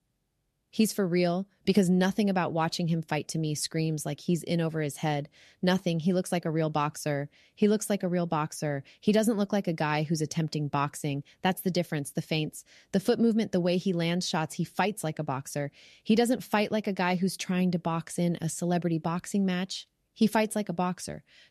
He's for real because nothing about watching him fight to me screams like he's in over his head. Nothing. He looks like a real boxer. He looks like a real boxer. He doesn't look like a guy who's attempting boxing. That's the difference. The feints, the foot movement, the way he lands shots. He fights like a boxer. He doesn't fight like a guy who's trying to box in a celebrity boxing match he fights like a boxer